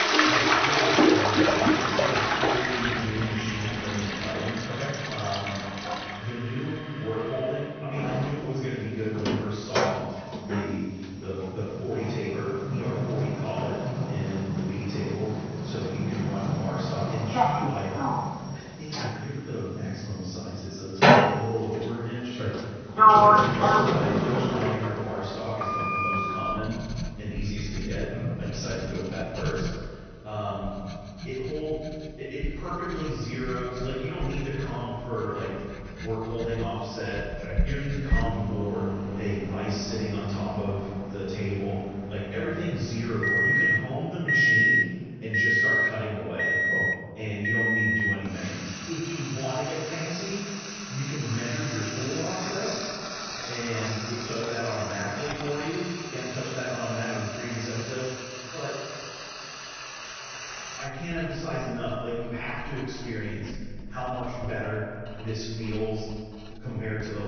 the feel of the machine it's like a totally new machine when you're cutting okay um the new work holding i mean i knew it was going to be good when i first saw the the the 40 taper er40 call it mm-hmm. in the b table so you can run bar stock inch wide i think i forget what the maximum size is it's like a little over an inch sure. but because inch size inch diameter bar stock is like the most common and easiest to get mm-hmm. i decided to go with that first um it hold it, it perfectly zeros like you don't need to comp for like work holding offset okay. you don't need to comp for a vice sitting on top of the table like everything's zeroed for it. you can home the machine and just start cutting away cool and you don't need to do any measurements if you want to get fancy you can measure your tool offset and it does that automatically for you again touch that on that in a previous episode but I can't emphasize enough, like, you have to experience how much better this feels compared to the